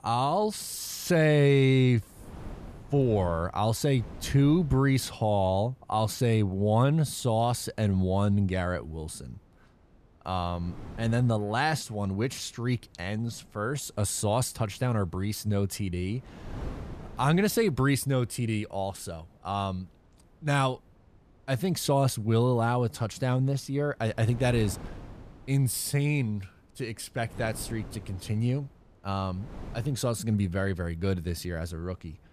I'll say. Four. I'll say two. Brees Hall. I'll say one. Sauce and one. Garrett Wilson. Um. And then the last one, which streak ends first: a Sauce touchdown or Brees no TD? I'm gonna say Brees no TD. Also. Um. Now, I think Sauce will allow a touchdown this year. I, I think that is insane to expect that streak to continue. Um. I think Sauce is gonna be very very good this year as a rookie.